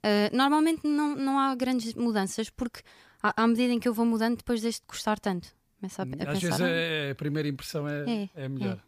normalmente não, não há grandes mudanças porque à, à medida em que eu vou mudando depois deixo de custar tanto. A, a Às pensar, vezes não. a primeira impressão é, é, é a melhor. É.